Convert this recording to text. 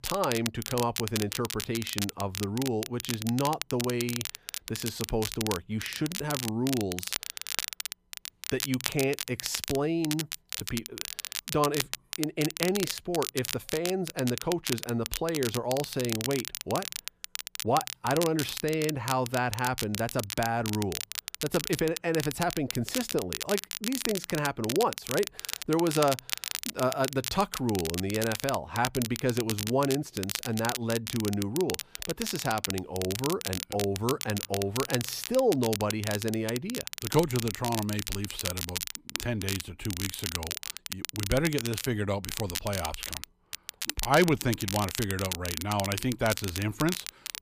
time to come up with an interpretation of the rule, which is not the way this is supposed to work. You shouldn't have rules that you can't explain to people. Don, if in in any sport, if the fans and the coaches and the players are all saying, "Wait, what?" What? i don't understand how that happened. that's a bad rule. That's a, if it, and if it's happening consistently, like these things can happen once, right? there was a, a, a the tuck rule in the nfl happened because it was one instance and that led to a new rule. but this is happening over and over and over and still nobody has any idea. the coach of the toronto maple leafs said about 10 days or two weeks ago, we better get this figured out before the playoffs come. i would think you'd want to figure it out right now. and i think that's his inference.